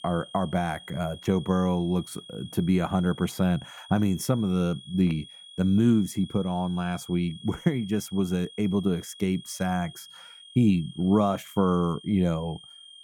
are are back uh, joe burrow looks to be a hundred percent i mean some of the the the moves he put on last week where he just was able to escape sacks he rushed for you know